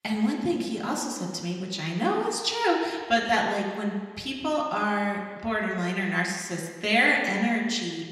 and one thing he also said to me, which I know is true, but that like when people are borderline or narcissists, their energy